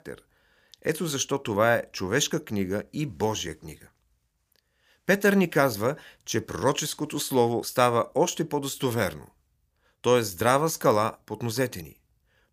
Ето защо това е човешка книга и Божия книга. Петър ни казва, че пророческото слово става още по-достоверно. То е здрава скала под нозете ни.